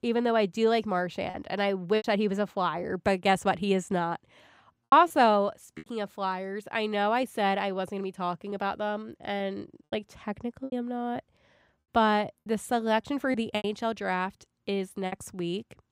Even though I do like Marchand and I wish that he was a flyer, but guess what? He is not. Also, speaking of flyers, I know I said I wasn't going to be talking about them and, like, technically I'm not, but the selection for the NHL draft is next week,